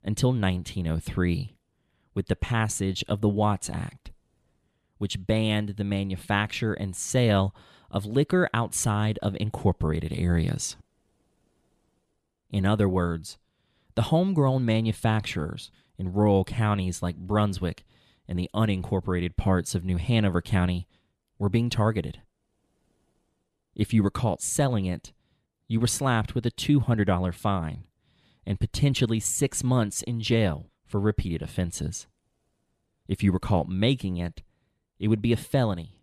until 1903 with the passage of the Watts Act, which banned the manufacture and sale of liquor outside of incorporated areas. In other words, the homegrown manufacturers in rural counties like Brunswick and the unincorporated parts of new hanover county were being targeted if you were caught selling it you were slapped with a two hundred dollar fine and potentially six months in jail for repeated offenses if you were caught making it it would be a felony